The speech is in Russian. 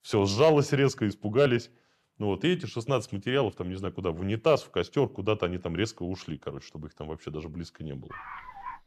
все сжалось резко, испугались. Ну вот, и эти 16 материалов, там, не знаю, куда, в унитаз, в костер, куда-то они там резко ушли, короче, чтобы их там вообще даже близко не было.